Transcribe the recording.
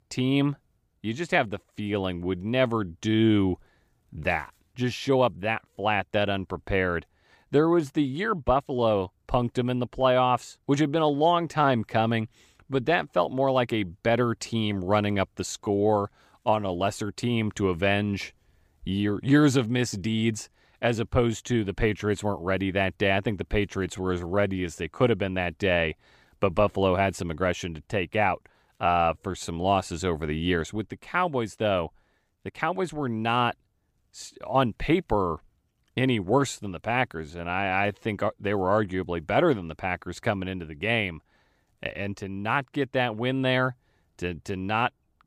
team, you just have the feeling, would never do that. Just show up that flat, that unprepared. There was the year Buffalo punked him in the playoffs, which had been a long time coming. But that felt more like a better team running up the score on a lesser team to avenge year, years of misdeeds as opposed to the Patriots weren't ready that day. I think the Patriots were as ready as they could have been that day, but Buffalo had some aggression to take out uh, for some losses over the years. With the Cowboys, though, the Cowboys were not on paper any worse than the Packers. And I, I think they were arguably better than the Packers coming into the game. And to not get that win there, to, to not